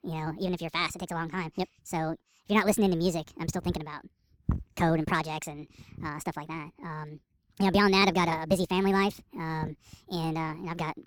you know. Even if you're fast, it takes a long time. Yep. So if you're not listening to music, I'm still thinking about code and projects and uh stuff like that. Um you know, beyond that, I've got a busy family life. Um and uh and I've got